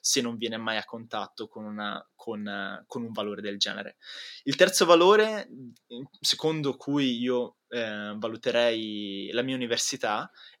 se non viene mai a contatto con, una, con, con un valore del genere. Il terzo valore secondo cui io eh, valuterei la mia università